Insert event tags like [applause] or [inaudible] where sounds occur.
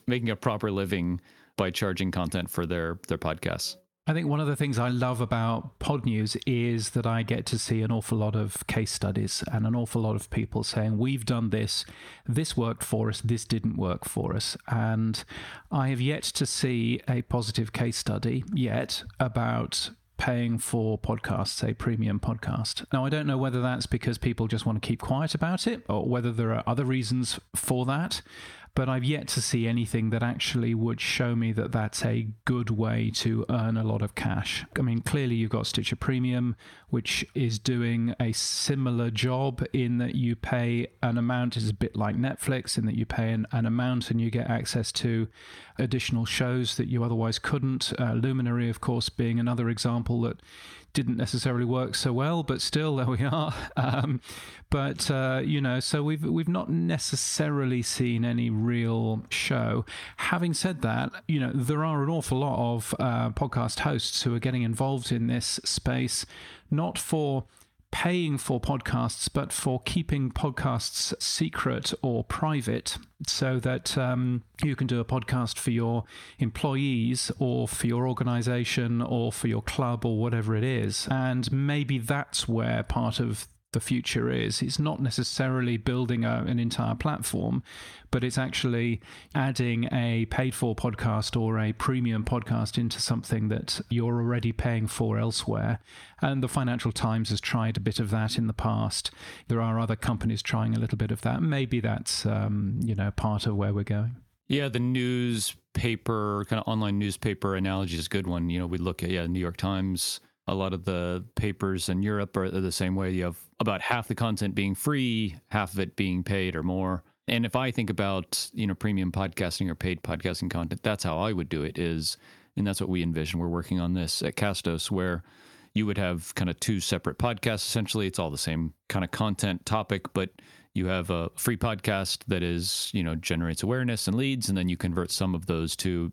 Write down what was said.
making a proper living by charging content for their their podcasts? I think one of the things I love about Pod News is that I get to see an awful lot of case studies and an awful lot of people saying, We've done this, this worked for us, this didn't work for us. And I have yet to see a positive case study yet about paying for podcasts, a premium podcast. Now, I don't know whether that's because people just want to keep quiet about it or whether there are other reasons for that. But I've yet to see anything that actually would show me that that's a good way to earn a lot of cash. I mean, clearly, you've got Stitcher Premium, which is doing a similar job in that you pay an amount. It's a bit like Netflix, in that you pay an, an amount and you get access to additional shows that you otherwise couldn't. Uh, Luminary, of course, being another example that didn't necessarily work so well, but still, there we are. [laughs] um, but uh, you know so we've we've not necessarily seen any real show having said that you know there are an awful lot of uh, podcast hosts who are getting involved in this space not for paying for podcasts but for keeping podcasts secret or private so that um, you can do a podcast for your employees or for your organization or for your club or whatever it is and maybe that's where part of the future is. It's not necessarily building a, an entire platform, but it's actually adding a paid for podcast or a premium podcast into something that you're already paying for elsewhere. And the Financial Times has tried a bit of that in the past. There are other companies trying a little bit of that. Maybe that's, um, you know, part of where we're going. Yeah. The newspaper, kind of online newspaper analogy is a good one. You know, we look at, yeah, New York Times, a lot of the papers in Europe are, are the same way. You have about half the content being free, half of it being paid or more. And if I think about, you know, premium podcasting or paid podcasting content, that's how I would do it is and that's what we envision. We're working on this at Castos where you would have kind of two separate podcasts essentially, it's all the same kind of content topic, but you have a free podcast that is, you know, generates awareness and leads and then you convert some of those to